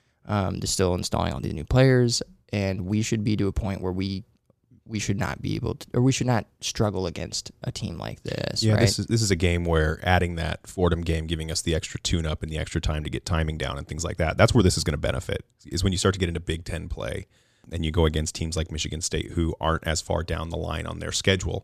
um they're still installing all these new players and we should be to a point where we we should not be able to or we should not struggle against a team like this Yeah, right? this, is, this is a game where adding that fordham game giving us the extra tune up and the extra time to get timing down and things like that that's where this is going to benefit is when you start to get into big ten play and you go against teams like michigan state who aren't as far down the line on their schedule